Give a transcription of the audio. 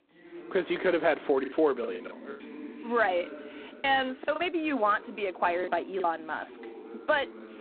because you could have had $44 billion right and so maybe you want to be acquired by elon musk but